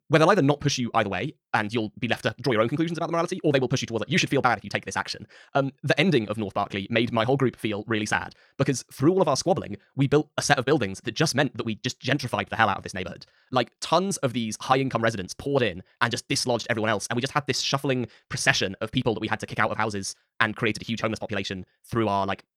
where they'll either not push you either way and you'll be left to draw your own conclusions about the morality, or they will push you towards like, you should feel bad if you take this action um the ending of north barkley made my whole group feel really sad because through all of our squabbling we built a set of buildings that just meant that we just gentrified the hell out of this neighborhood like tons of these high income residents poured in and just dislodged everyone else and we just had this shuffling procession of people that we had to kick out of houses and created a huge homeless population through our like